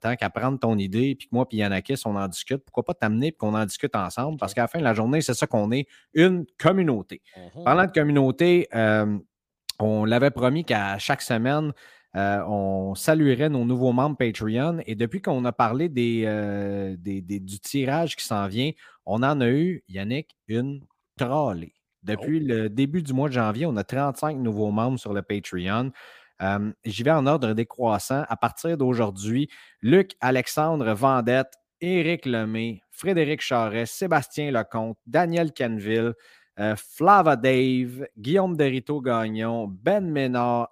tant qu'à prendre ton idée, puis que moi, puis Yannakis, on en discute. Pourquoi pas t'amener et qu'on en discute ensemble? Parce qu'à la fin de la journée, c'est ça qu'on est, une communauté. Mm-hmm. Parlant de communauté, euh, on l'avait promis qu'à chaque semaine, euh, on saluerait nos nouveaux membres Patreon et depuis qu'on a parlé des, euh, des, des, du tirage qui s'en vient on en a eu Yannick une trollée depuis oh. le début du mois de janvier on a 35 nouveaux membres sur le Patreon euh, j'y vais en ordre décroissant à partir d'aujourd'hui Luc Alexandre Vendette Éric Lemay Frédéric Charest Sébastien Lecomte Daniel Canville, euh, Flava Dave Guillaume Derito Gagnon Ben Ménard